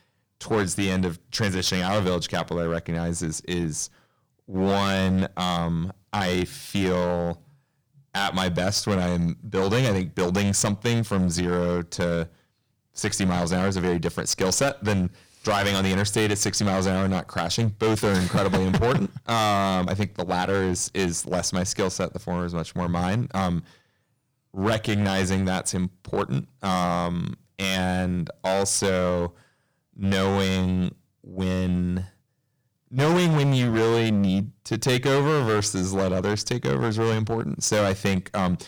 towards the end of transitioning out of Village Capital, that I recognize is, is one um, I feel. At my best when I am building, I think building something from zero to sixty miles an hour is a very different skill set than driving on the interstate at sixty miles an hour, and not crashing. Both are incredibly important. Um, I think the latter is is less my skill set; the former is much more mine. Um, recognizing that's important, um, and also knowing when. Knowing when you really need to take over versus let others take over is really important. So I think um,